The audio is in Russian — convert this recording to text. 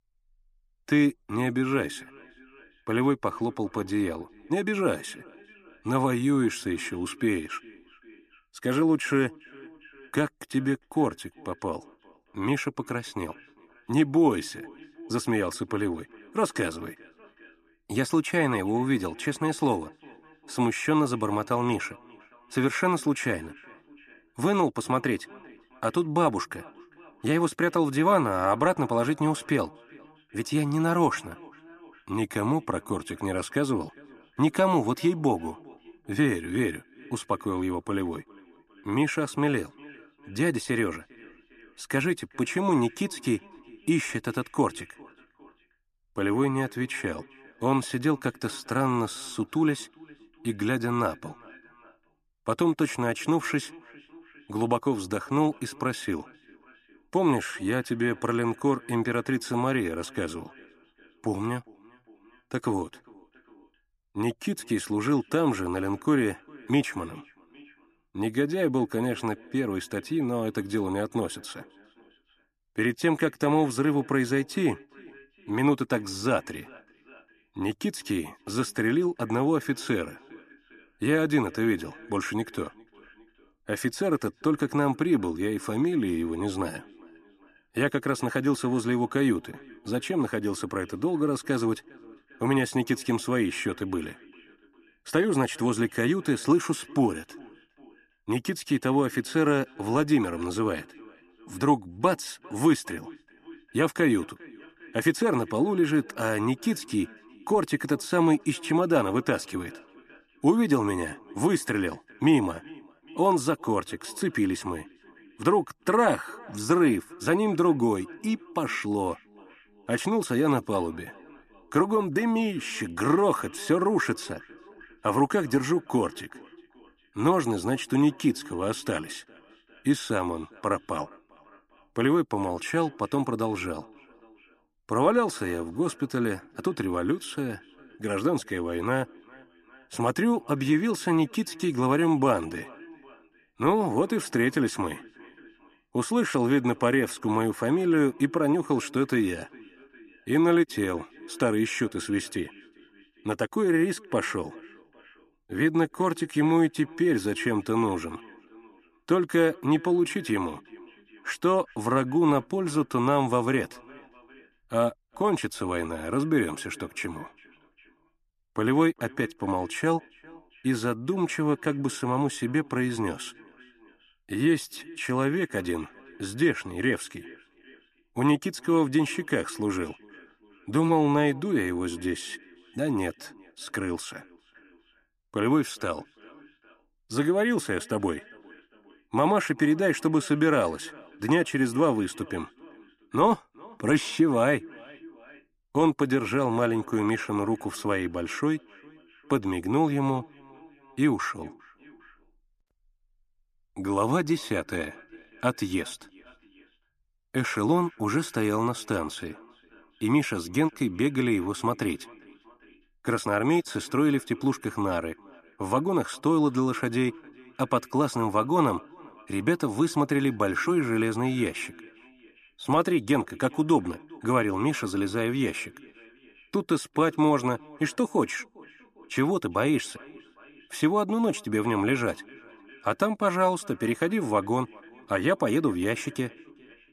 Ты не обижайся. Полевой похлопал по одеялу. — Не обижайся. Навоюешься еще, успеешь. — Скажи лучше, как к тебе кортик попал? Миша покраснел. — Не бойся, — засмеялся Полевой. — Рассказывай. — Я случайно его увидел, честное слово. Смущенно забормотал Миша. — Совершенно случайно. Вынул посмотреть. А тут бабушка. Я его спрятал в диван, а обратно положить не успел. Ведь я ненарочно, Никому про кортик не рассказывал? Никому, вот ей-богу. Верю, верю, — успокоил его полевой. Миша осмелел. Дядя Сережа, скажите, почему Никитский ищет этот кортик? Полевой не отвечал. Он сидел как-то странно, сутулясь и глядя на пол. Потом, точно очнувшись, глубоко вздохнул и спросил. «Помнишь, я тебе про линкор императрицы Мария рассказывал?» «Помню», так вот, Никитский служил там же, на линкоре, мичманом. Негодяй был, конечно, первой статьи, но это к делу не относится. Перед тем, как к тому взрыву произойти, минуты так за три, Никитский застрелил одного офицера. Я один это видел, больше никто. Офицер этот только к нам прибыл, я и фамилии его не знаю. Я как раз находился возле его каюты. Зачем находился про это долго рассказывать, у меня с Никитским свои счеты были. Стою, значит, возле каюты, слышу, спорят. Никитский того офицера Владимиром называет. Вдруг бац, выстрел. Я в каюту. Офицер на полу лежит, а Никитский кортик этот самый из чемодана вытаскивает. Увидел меня, выстрелил, мимо. Он за кортик, сцепились мы. Вдруг трах, взрыв, за ним другой, и пошло. Очнулся я на палубе, Кругом дымище, грохот, все рушится. А в руках держу кортик. Ножны, значит, у Никитского остались. И сам он пропал. Полевой помолчал, потом продолжал. Провалялся я в госпитале, а тут революция, гражданская война. Смотрю, объявился Никитский главарем банды. Ну, вот и встретились мы. Услышал, видно, Паревскую мою фамилию и пронюхал, что это я. И налетел, старые счеты свести. На такой риск пошел. Видно, кортик ему и теперь зачем-то нужен. Только не получить ему. Что врагу на пользу, то нам во вред. А кончится война, разберемся, что к чему. Полевой опять помолчал и задумчиво как бы самому себе произнес. Есть человек один, здешний, ревский. У Никитского в денщиках служил, Думал, найду я его здесь. Да нет, скрылся. Полевой встал. Заговорился я с тобой. Мамаше передай, чтобы собиралась. Дня через два выступим. Но прощевай. Он подержал маленькую Мишину руку в своей большой, подмигнул ему и ушел. Глава десятая. Отъезд. Эшелон уже стоял на станции. И Миша с Генкой бегали его смотреть. Красноармейцы строили в теплушках Нары. В вагонах стоило для лошадей. А под классным вагоном ребята высмотрели большой железный ящик. Смотри, Генка, как удобно, говорил Миша, залезая в ящик. Тут и спать можно. И что хочешь? Чего ты боишься? Всего одну ночь тебе в нем лежать. А там, пожалуйста, переходи в вагон, а я поеду в ящике.